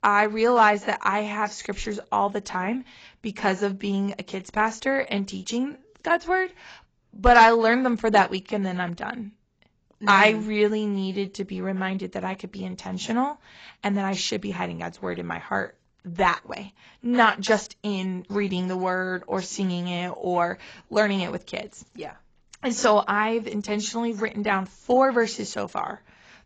I realized that I have scriptures all the time because of being a kid's pastor and teaching God's word, but I learned them for that week and then I'm done. Mm-hmm. I really needed to be reminded that I could be intentional and that I should be hiding God's word in my heart that way, not just in reading the word or singing it or learning it with kids. yeah. And so I've intentionally written down four verses so far